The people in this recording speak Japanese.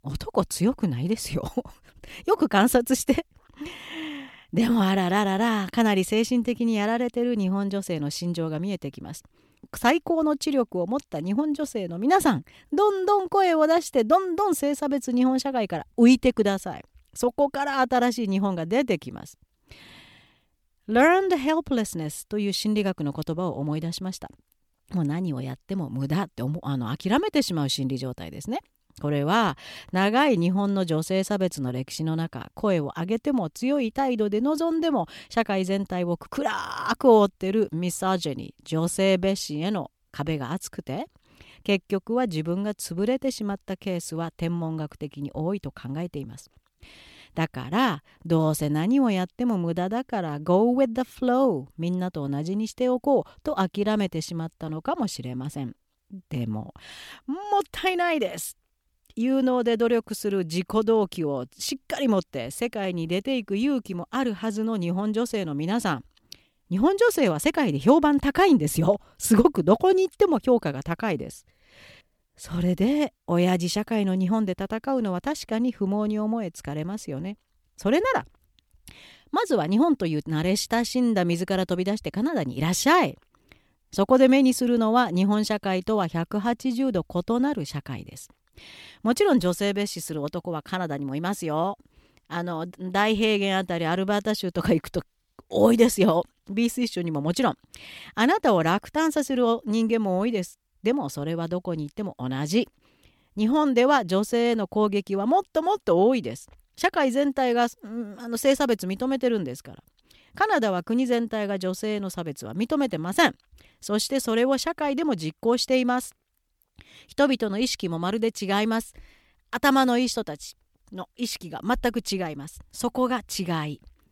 男強くないですよ よく観察して でもあららららかなり精神的にやられてる日本女性の心情が見えてきます最高の知力を持った日本女性の皆さんどんどん声を出してどんどん性差別日本社会から浮いてくださいそこから新しい日本が出てきます「Learned Helplessness」という心理学の言葉を思い出しましたもう何をやっても無駄って思うあの諦めてしまう心理状態ですねこれは長い日本の女性差別の歴史の中声を上げても強い態度で臨んでも社会全体をくくらーく覆ってるミサージェニー女性別視への壁が厚くて結局は自分が潰れてしまったケースは天文学的に多いと考えていますだからどうせ何をやっても無駄だから Go with the flow みんなと同じにしておこうと諦めてしまったのかもしれませんででも、もったいないなす。有能で努力する自己動機をしっかり持って世界に出ていく勇気もあるはずの日本女性の皆さん日本女性は世界で評判高いんですよすごくどこに行っても評価が高いですそれで親父社会の日本で戦うのは確かに不毛に思え疲れますよねそれならまずは日本という慣れ親しんだ水から飛び出してカナダにいらっしゃいそこで目にするのは日本社会とは180度異なる社会ですもちろん女性蔑視する男はカナダにもいますよあの大平原あたりアルバータ州とか行くと多いですよビースイ州にももちろんあなたを落胆させる人間も多いですでもそれはどこに行っても同じ日本では女性への攻撃はもっともっと多いです社会全体が、うん、あの性差別認めてるんですからカナダは国全体が女性への差別は認めてませんそしてそれを社会でも実行しています人々の意識もまるで違います頭のいい人たちの意識が全く違いますそこが違い